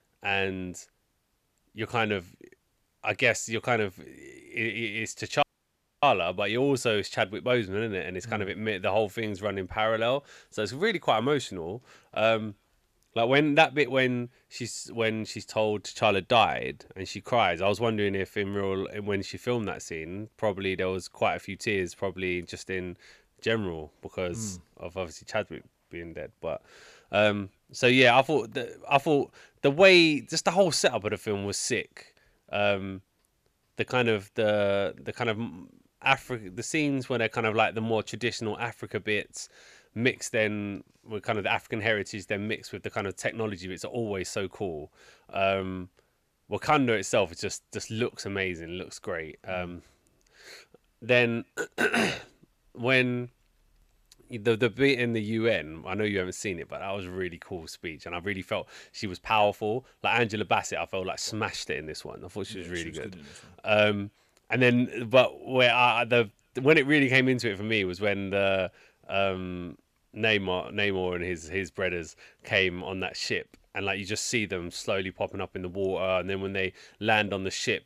and you're kind of I guess you're kind of it's T'Challa but you also is Chadwick Boseman isn't it and it's mm-hmm. kind of admit the whole thing's running parallel so it's really quite emotional um like when that bit when she's when she's told Charlotte died and she cries, I was wondering if in real, when she filmed that scene, probably there was quite a few tears, probably just in general because mm. of obviously Chadwick being dead. But um, so yeah, I thought the, I thought the way just the whole setup of the film was sick. Um, the kind of the the kind of Africa the scenes where they're kind of like the more traditional Africa bits mixed then with kind of the african heritage then mixed with the kind of technology it's always so cool um wakanda itself it just just looks amazing looks great um then when the the bit in the un i know you haven't seen it but that was a really cool speech and i really felt she was powerful like angela bassett i felt like smashed it in this one i thought she was yeah, really she good um and then but where I the when it really came into it for me was when the um, Namor and his his brothers came on that ship, and like you just see them slowly popping up in the water, and then when they land on the ship,